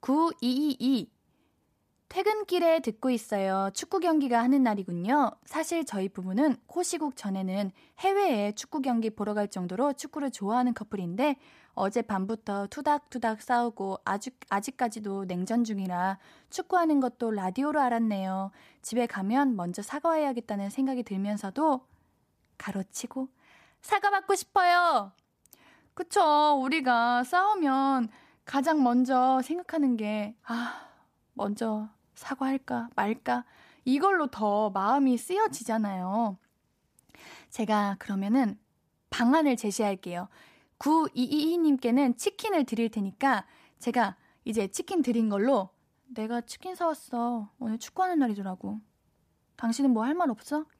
9222. 퇴근길에 듣고 있어요. 축구 경기가 하는 날이군요. 사실 저희 부부는 코시국 전에는 해외에 축구 경기 보러 갈 정도로 축구를 좋아하는 커플인데 어젯밤부터 투닥투닥 싸우고 아직, 아직까지도 냉전 중이라 축구하는 것도 라디오로 알았네요. 집에 가면 먼저 사과해야겠다는 생각이 들면서도 가로치고 사과 받고 싶어요! 그쵸. 우리가 싸우면 가장 먼저 생각하는 게, 아, 먼저 사과할까? 말까? 이걸로 더 마음이 쓰여지잖아요. 제가 그러면은 방안을 제시할게요. 922님께는 치킨을 드릴 테니까 제가 이제 치킨 드린 걸로 내가 치킨 사왔어. 오늘 축구하는 날이더라고. 당신은 뭐할말 없어?